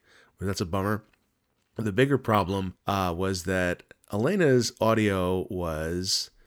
that's a bummer. The bigger problem uh, was that Elena's audio was